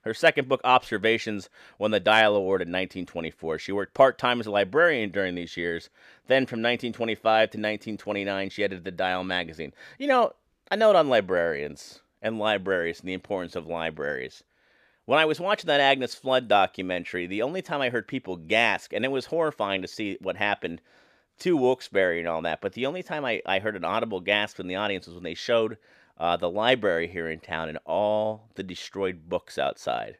Her second book, Observations, won the Dial Award in 1924. She worked part time as a librarian during these years. Then from 1925 to 1929, she edited the Dial magazine. You know, a note on librarians and libraries and the importance of libraries. When I was watching that Agnes Flood documentary, the only time I heard people gasp, and it was horrifying to see what happened to Wilkes-Barre and all that, but the only time I, I heard an audible gasp in the audience was when they showed uh, the library here in town and all the destroyed books outside.